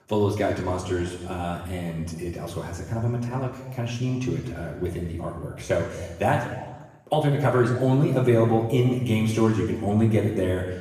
Volo's Guide to Monsters, uh, and it also has a kind of a metallic kind of sheen to it uh, within the artwork. So that alternate cover is only available in game stores you can only get it there